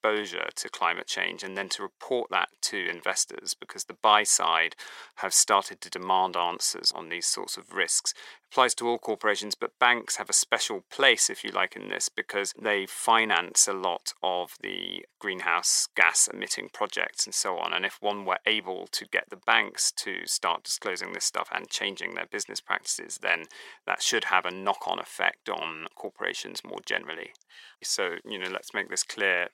to climate change and then to report that to investors because the buy side have started to demand answers on these sorts of risks. Applies to all corporations, but banks have a special place, if you like, in this because they finance a lot of the greenhouse gas emitting projects and so on. And if one were able to get the banks to start disclosing this stuff and changing their business practices, then that should have a knock on effect on corporations more generally. So, you know, let's make this clear.